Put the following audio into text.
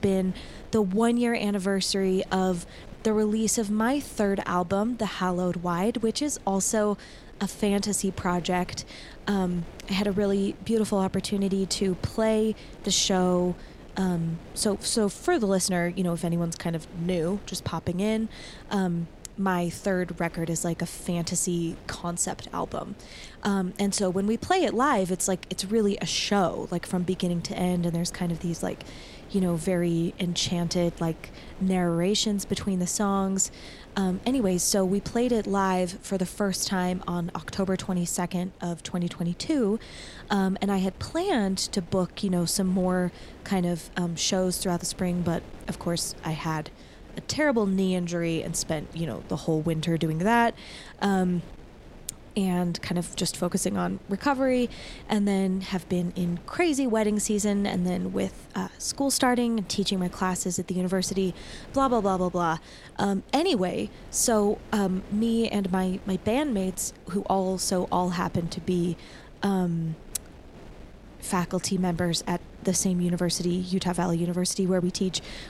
been the one year anniversary of the release of my third album, The Hallowed Wide, which is also a fantasy project. Um, I had a really beautiful opportunity to play the show um so so for the listener you know if anyone's kind of new just popping in um my third record is like a fantasy concept album. Um and so when we play it live it's like it's really a show like from beginning to end and there's kind of these like you know very enchanted like narrations between the songs. Um anyway, so we played it live for the first time on October 22nd of 2022. Um, and I had planned to book, you know, some more kind of um, shows throughout the spring, but of course I had terrible knee injury and spent, you know, the whole winter doing that. Um and kind of just focusing on recovery and then have been in crazy wedding season and then with uh, school starting and teaching my classes at the university blah blah blah blah blah. Um anyway, so um me and my my bandmates who also all happen to be um faculty members at the same university Utah Valley University where we teach